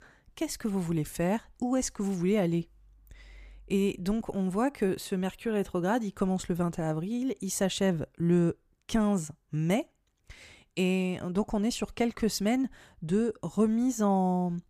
qu'est-ce que vous voulez faire, où est-ce que vous voulez aller. Et donc on voit que ce mercure rétrograde, il commence le 20 avril, il s'achève le 15 mai. Et donc on est sur quelques semaines de remise en,